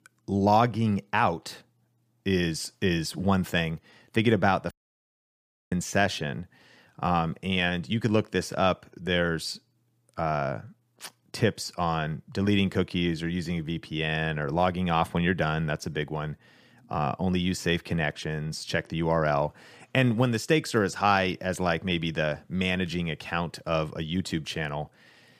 logging out is is one thing. Thinking about the open session, um, and you could look this up, there's uh, tips on deleting cookies or using a VPN or logging off when you're done. That's a big one. Uh, only use safe connections. Check the URL. And when the stakes are as high as like maybe the managing account of a YouTube channel,